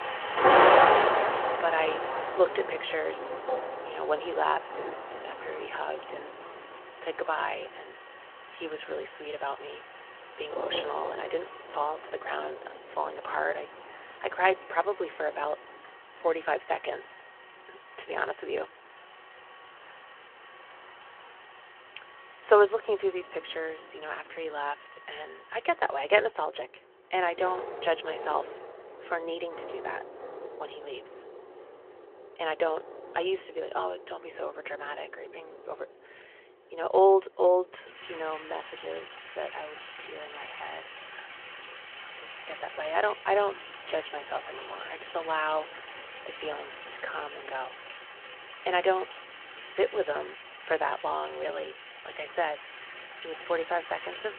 But I looked at pictures, you know, when he left and and after he hugged and said goodbye, and he was really sweet about me being emotional and I didn't fall to the ground falling apart I I cried probably for about 45 seconds to be honest with you So I was looking through these pictures you know after he left and I get that way I get nostalgic and I don't judge myself for needing to do that when he leaves and I don't I used to be like oh don't be so over dramatic or being over you know old old you know messages that i would hear in my head i used to get that way i don't i don't judge myself anymore i just allow the feelings to come and go and i don't sit with them for that long really like i said it was 45 seconds of